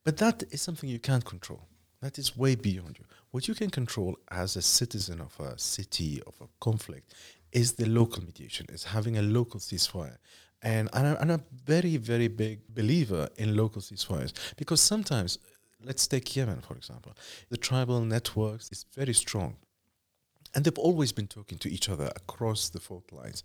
But that is something you can't control. That is way beyond you. What you can control as a citizen of a city, of a conflict, is the local mediation, is having a local ceasefire. And I'm a, a very, very big believer in local ceasefires. Because sometimes, let's take Yemen, for example, the tribal networks is very strong. And they've always been talking to each other across the fault lines.